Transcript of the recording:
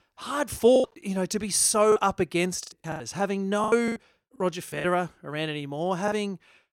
Hard fought, you know, to be so up against it, cutters. Having no Roger Federer around anymore, having